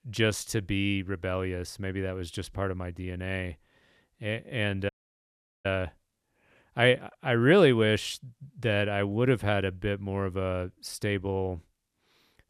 just to be rebellious maybe that was just part of my DNA a- and uh I I really wish that I would have had a bit more of a stable